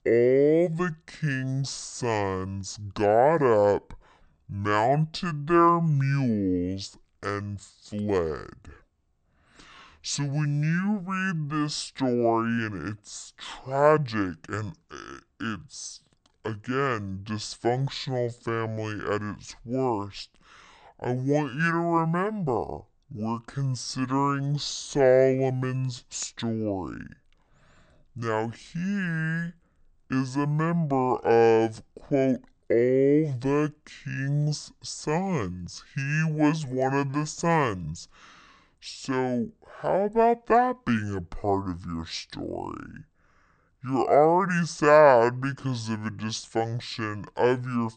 all the king's sons got up, mounted their mules, and fled. So when you read this story, and it's tragic, and it's again dysfunctional family at its worst, I want you to remember we're considering Solomon's story. Now he is a member of quote all the king's sons. He was one of the sons. So, how about that being a part of your story? You're already sad because of a dysfunction of your